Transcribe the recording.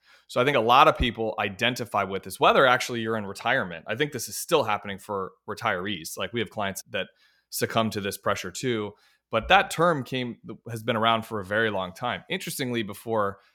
so i think a lot of people identify with this whether actually you're in retirement i think this is still happening for retirees like we have clients that succumb to this pressure too but that term came has been around for a very long time interestingly before